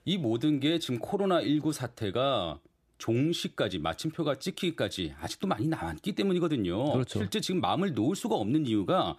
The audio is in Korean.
이 모든 게 지금 코로나19 사태가 종식까지 마침표가 찍히기까지 아직도 많이 남았기 때문이거든요. 그렇죠. 실제 지금 마음을 놓을 수가 없는 이유가